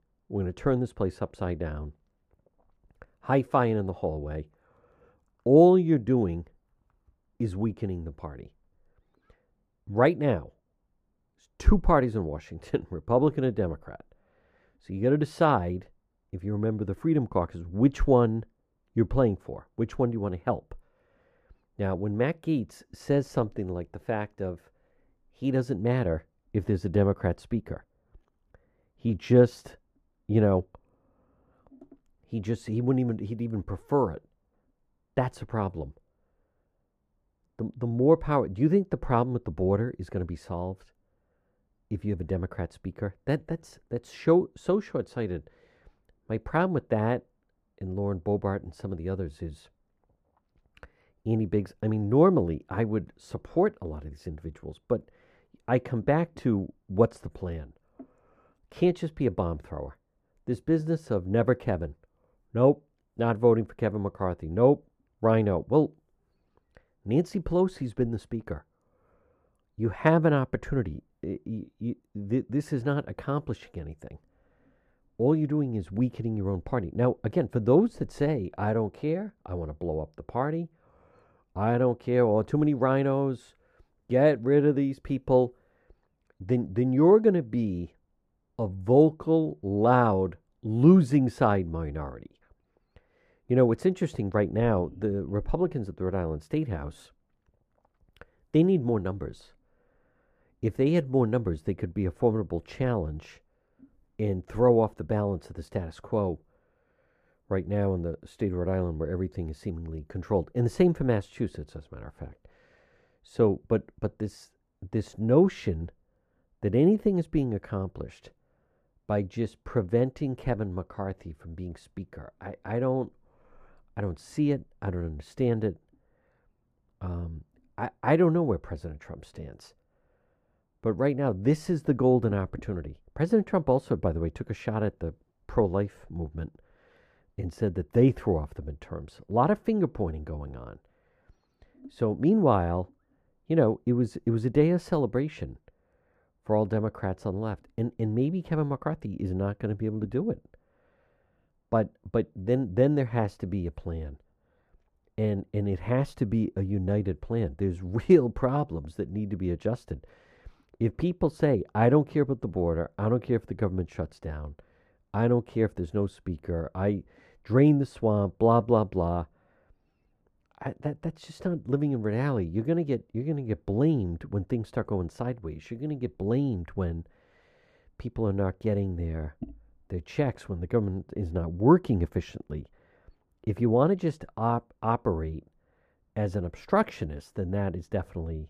going to turn this place upside down. hi fi in, in the hallway. All you're doing is weakening the party. Right now, there's two parties in Washington, Republican and Democrat. So you got to decide, if you remember the freedom caucus, which one you're playing for, which one do you want to help? Now, when Matt Gates says something like the fact of he doesn't matter if there's a Democrat speaker, he just, you know, he just he wouldn't even he'd even prefer it. That's a problem. The, the more power, do you think the problem with the border is going to be solved if you have a Democrat speaker? That That's that's show, so short sighted. My problem with that and Lauren Bobart and some of the others is Andy Biggs. I mean, normally I would support a lot of these individuals, but I come back to what's the plan? Can't just be a bomb thrower. This business of never Kevin, nope, not voting for Kevin McCarthy, nope, Rhino. Well, Nancy Pelosi's been the speaker. You have an opportunity. You, you, you, th- this is not accomplishing anything. All you're doing is weakening your own party. Now, again, for those that say, "I don't care. I want to blow up the party. I don't care. Or well, too many rhinos. Get rid of these people." Then, then you're going to be a vocal, loud, losing side minority. You know what's interesting right now—the Republicans at the Rhode Island State House—they need more numbers. If they had more numbers, they could be a formidable challenge and throw off the balance of the status quo. Right now in the state of Rhode Island, where everything is seemingly controlled, and the same for Massachusetts, as a matter of fact. So, but but this this notion that anything is being accomplished by just preventing Kevin McCarthy from being Speaker—I I don't. I don't see it. I don't understand it. Um, I, I don't know where President Trump stands. But right now, this is the golden opportunity. President Trump also, by the way, took a shot at the pro life movement and said that they threw off the midterms. A lot of finger pointing going on. So meanwhile, you know, it was it was a day of celebration for all Democrats on the left. And and maybe Kevin McCarthy is not going to be able to do it. But but then then there has to be a plan, and and it has to be a united plan. There's real problems that need to be adjusted. If people say I don't care about the border, I don't care if the government shuts down, I don't care if there's no speaker, I drain the swamp, blah blah blah. I, that that's just not living in reality. You're gonna get you're gonna get blamed when things start going sideways. You're gonna get blamed when people are not getting there. Their checks when the government is not working efficiently. If you want to just op- operate as an obstructionist, then that is definitely